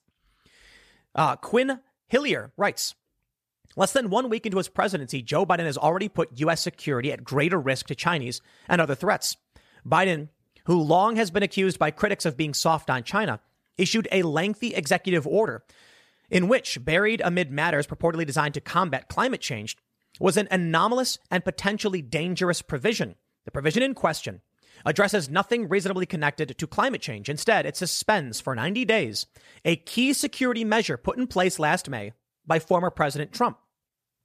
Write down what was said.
Uh, Quinn Hillier writes less than one week into his presidency. Joe Biden has already put U.S. security at greater risk to Chinese and other threats. Biden, who long has been accused by critics of being soft on China, issued a lengthy executive order in which buried amid matters purportedly designed to combat climate change. Was an anomalous and potentially dangerous provision. The provision in question addresses nothing reasonably connected to climate change. Instead, it suspends for 90 days a key security measure put in place last May by former President Trump.